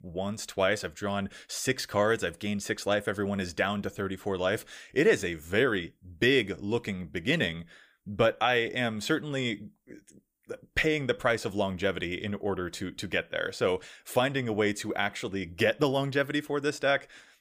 once, twice, I've drawn six cards, I've gained six life, everyone is down to 34 life. It is a very big looking beginning, but I am certainly paying the price of longevity in order to, to get there. So finding a way to actually get the longevity for this deck